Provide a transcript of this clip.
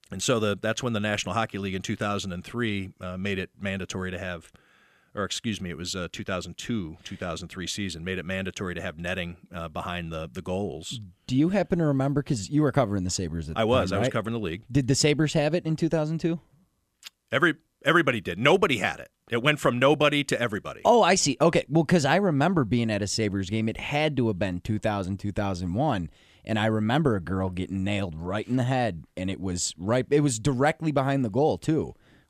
And so the, that's when the National Hockey League in 2003 uh, made it mandatory to have, or excuse me, it was uh, 2002 2003 season, made it mandatory to have netting uh, behind the, the goals. Do you happen to remember? Because you were covering the Sabres at the time. I was. I right? was covering the league. Did the Sabres have it in 2002? Every everybody did. Nobody had it. It went from nobody to everybody. Oh, I see. Okay, well, because I remember being at a Sabres game. It had to have been 2000-2001, and I remember a girl getting nailed right in the head, and it was right. It was directly behind the goal too,